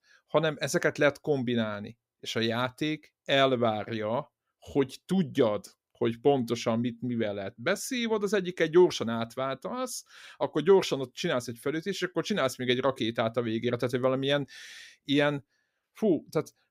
hanem ezeket lehet kombinálni, és a játék elvárja, hogy tudjad, hogy pontosan mit, mivel lehet beszívod, az egyik egy gyorsan az, akkor gyorsan ott csinálsz egy felütés, és akkor csinálsz még egy rakétát a végére, tehát hogy valamilyen ilyen, fú, tehát